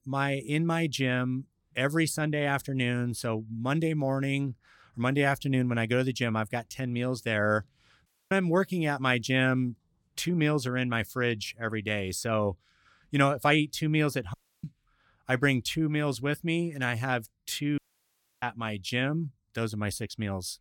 my in my gym every Sunday afternoon. So Monday morning. Monday afternoon, when I go to the gym, I've got 10 meals there. when I'm working at my gym, two meals are in my fridge every day. So, you know, if I eat two meals at home, I bring two meals with me and I have two at my gym. Those are my six meals